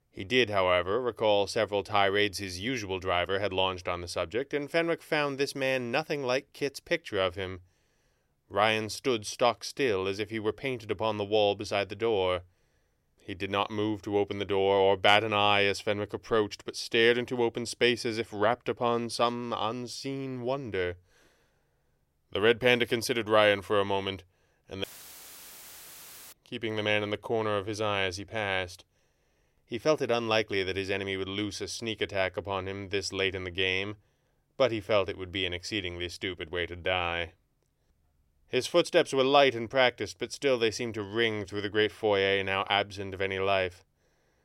He did, however, recall several tirades his usual driver had launched on the subject, and Fenwick found this man nothing like Kit's picture of him. Ryan stood stock still as if he were painted upon the wall beside the door. He did not move to open the door or bat an eye as Fenwick approached, but stared into open space as if rapt upon some unseen wonder. The Red Panda considered Ryan for a moment, and then keeping the man in the corner of his eye as he passed. He felt it unlikely that his enemy would loose a sneak attack upon him this late in the game, but he felt it would be an exceedingly stupid way to die. His footsteps were light and practiced, but still they seemed to ring through the great foyer now absent of any life.